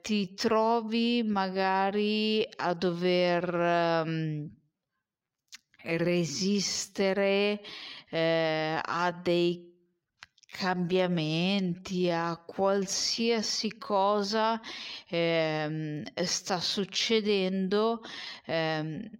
ti trovi magari a dover ehm, resistere eh, a dei cambiamenti, a qualsiasi cosa ehm, sta succedendo. Ehm,